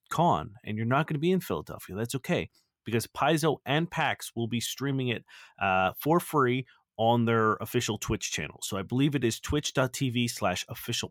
con and you're not going to be in Philadelphia, that's okay. Because Paizo and PAX will be streaming it uh, for free on their official Twitch channel. So I believe it is twitch.tv slash official